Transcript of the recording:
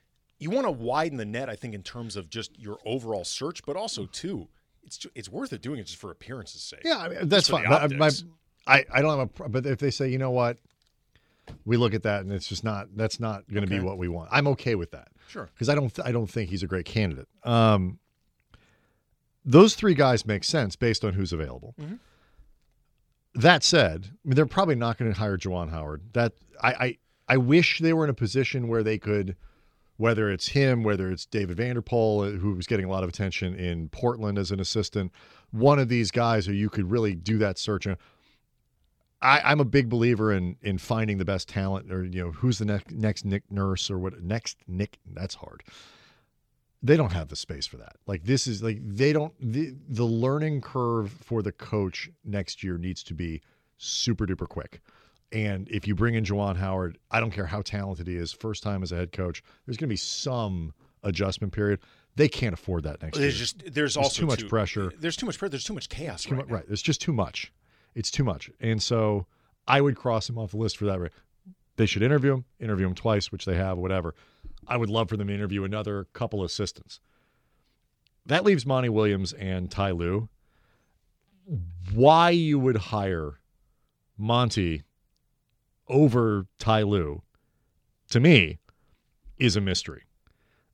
you want to widen the net. I think in terms of just your overall search, but also too, it's it's worth it doing it just for appearances' sake. Yeah, I mean, that's for fine. The I, I don't have a but if they say you know what we look at that and it's just not that's not going to okay. be what we want. I'm okay with that, sure, because I don't th- I don't think he's a great candidate. Um, those three guys make sense based on who's available. Mm-hmm. That said, I mean, they're probably not going to hire Jawan Howard. That I, I I wish they were in a position where they could, whether it's him, whether it's David Vanderpoel, who was getting a lot of attention in Portland as an assistant, one of these guys who you could really do that search. In, I, I'm a big believer in, in finding the best talent, or you know, who's the nec- next Nick Nurse or what next Nick? That's hard. They don't have the space for that. Like this is like they don't the, the learning curve for the coach next year needs to be super duper quick. And if you bring in Jawan Howard, I don't care how talented he is, first time as a head coach, there's going to be some adjustment period. They can't afford that next well, there's year. Just, there's just there's also too, too, too much too, pressure. There's too much pressure. There's too much chaos. There's too right, much, now. right. There's just too much. It's too much. And so I would cross him off the list for that They should interview him, interview him twice, which they have, whatever. I would love for them to interview another couple assistants. That leaves Monty Williams and Ty Lu. Why you would hire Monty over Ty Lu to me is a mystery.